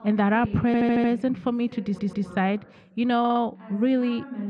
and that are present for me to decide, you know, really,